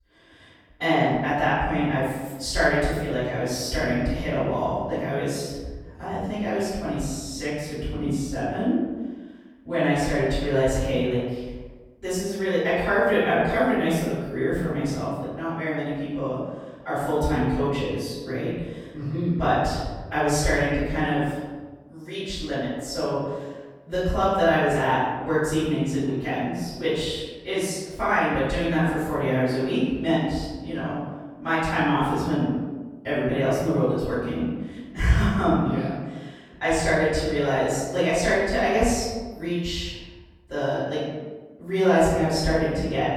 and at that point i started to feel like i was starting to hit a wall like i was i think i was 26 or 27 when i started to realize hey like this is really i carved it i carved a nice little career for myself like not very many people are full time coaches right mm-hmm. but i was starting to kind of reach limits so the club that i was at works evenings and weekends which is fine but doing that for 40 hours a week meant you know my time off is when everybody else in the world is working um, yeah i started to realize like i started to i guess reach the like realizing I was starting to get